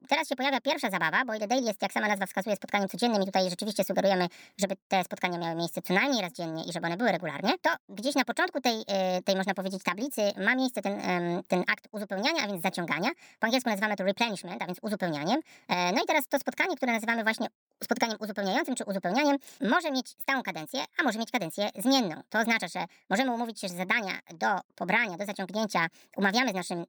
teraz się pojawia pierwsza zabawa, bo ile daily jest, jak sama nazwa wskazuje, spotkaniem codziennym, i tutaj, Oczywiście sugerujemy, żeby te spotkania miały miejsce co najmniej raz dziennie i żeby one były regularnie. To gdzieś na początku tej, tej można powiedzieć, tablicy ma miejsce ten, ten akt uzupełniania, a więc zaciągania. Po angielsku nazywamy to replenishment, a więc uzupełnianiem. No i teraz to spotkanie, które nazywamy właśnie. Spotkaniem uzupełniającym czy uzupełnianiem może mieć stałą kadencję, a może mieć kadencję zmienną. To oznacza, że możemy umówić się, że zadania do pobrania, do zaciągnięcia, umawiamy z naszym